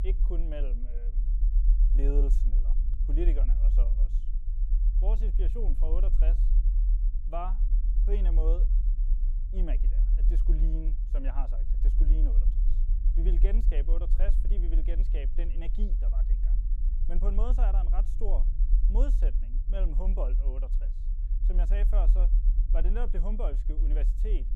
Ikke kun mellem øh, ledelsen eller politikerne og så os. Vores inspiration fra 68 var på en eller anden måde imaginær, at det skulle ligne, som jeg har sagt, at det skulle ligne 68. Vi ville genskabe 68, fordi vi ville genskabe den energi, der var dengang. Men på en måde så er der en ret stor modsætning mellem Humboldt og 68. Som jeg sagde før, så var det netop det humboldtske universitet,